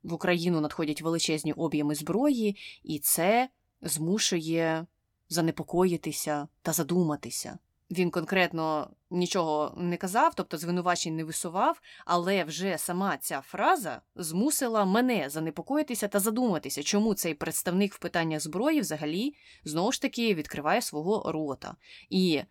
в Україну надходять величезні об'єми зброї, і це змушує занепокоїтися та задуматися. Він конкретно нічого не казав, тобто звинувачень не висував, але вже сама ця фраза змусила мене занепокоїтися та задуматися, чому цей представник в питаннях зброї взагалі знову ж таки відкриває свого рота, і